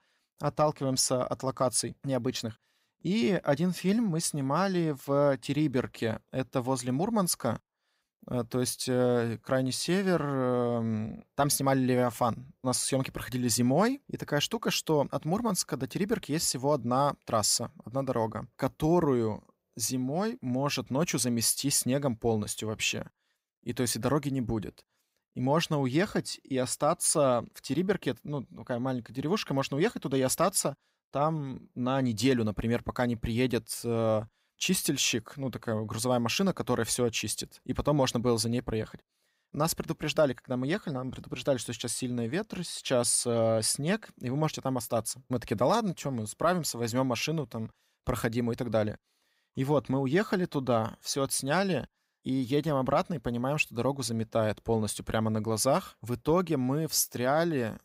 отталкиваемся от локаций необычных. И один фильм мы снимали в Териберке, это возле Мурманска, то есть крайний север, там снимали «Левиафан», у нас съемки проходили зимой, и такая штука, что от Мурманска до териберг есть всего одна трасса, одна дорога, которую зимой может ночью заместить снегом полностью вообще. И то есть и дороги не будет. И можно уехать и остаться в Териберке, ну такая маленькая деревушка, можно уехать туда и остаться там на неделю, например, пока не приедет э, чистильщик, ну такая грузовая машина, которая все очистит, и потом можно было за ней проехать. Нас предупреждали, когда мы ехали, нам предупреждали, что сейчас сильный ветер, сейчас э, снег, и вы можете там остаться. Мы такие, да ладно, что мы, справимся, возьмем машину там проходим и так далее. И вот мы уехали туда, все отсняли, и едем обратно и понимаем, что дорогу заметает полностью прямо на глазах. В итоге мы встряли,